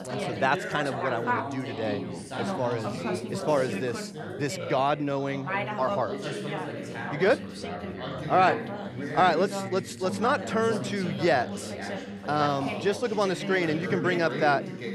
and so that's kind of what I want to do today as far as, as far as this, this God knowing our heart. You good? Yep. All right. All right. Let's, let's, let's not turn to yet. Um, just look up on the screen and you can bring up that,